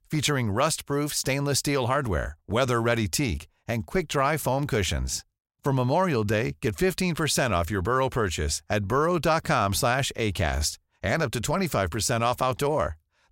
featuring rust-proof stainless steel hardware, weather-ready teak, and quick-dry foam cushions. For Memorial Day, get 15% off your Burrow purchase at burrow.com acast, and up to 25% off outdoor.